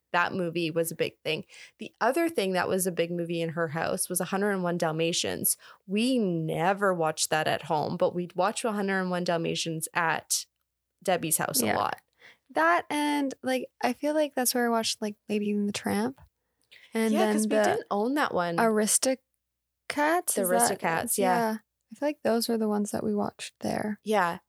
that movie was a big thing. The other thing that was a big movie in her house was 101 Dalmatians. We never watched that at home, but we'd watch 101 Dalmatians at Debbie's house a yeah. lot. That and like, I feel like that's where I watched like maybe even The Tramp. And yeah, then the we didn't own that one. Aristocats. Is the Aristocats, that, yeah. I feel like those were the ones that we watched there. Yeah.